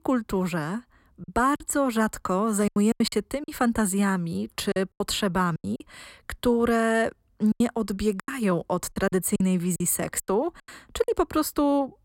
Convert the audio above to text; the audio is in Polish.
kulturze bardzo rzadko zajmujemy się tymi fantazjami czy potrzebami, które nie odbiegają od tradycyjnej wizji seksu, czyli po prostu